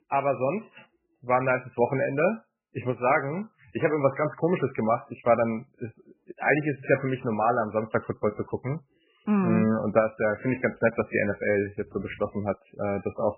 Aber sonst war ein nice Wochenende. Ich muss sagen, ich habe irgendwas ganz Komisches gemacht. Ich war dann. Ist, eigentlich ist es ja für mich normaler am Samstag Football zu gucken. Mhm. Mm und da ist ja finde ich ganz nett, dass die NFL jetzt so beschlossen hat, dass